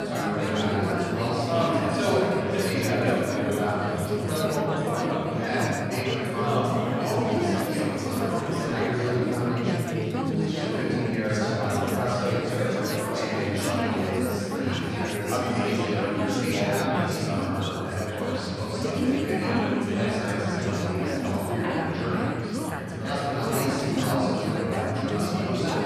talk about a guy that is well steeped in all things data and platforms and clinical. We had Mema Carmo, who is the CEO and founder of the Tiger Lily Foundation. Uh, she's a 15-year survivor of breast cancer, and she is the leader of this amazing. Patient advocacy firm that works closely with many life sciences companies to help them on their journey. Last but not least, we were also joined by Joan Severson,